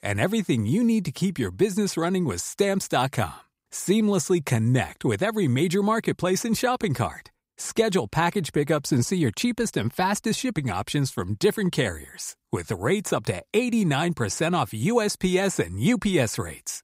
and everything you need to keep your business running with Stamps.com. Seamlessly connect with every major marketplace and shopping cart. Schedule package pickups and see your cheapest and fastest shipping options from different carriers, with rates up to 89% off USPS and UPS rates,